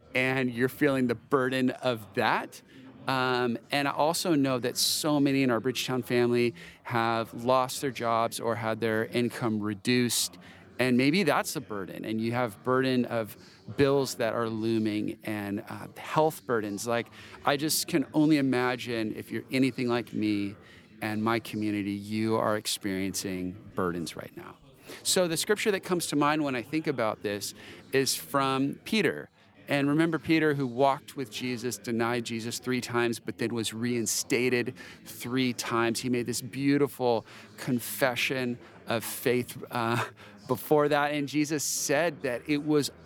and you're feeling the burden of that. Um, and I also know that so many in our Bridgetown family have lost their jobs or had their income reduced. And maybe that's a burden. And you have burden of bills that are looming and uh, health burdens. Like, I just can only imagine if you're anything like me and my community, you are experiencing burdens right now. So, the scripture that comes to mind when I think about this is from Peter. And remember Peter, who walked with Jesus, denied Jesus three times, but then was reinstated three times. He made this beautiful confession of faith uh, before that, and Jesus said that it was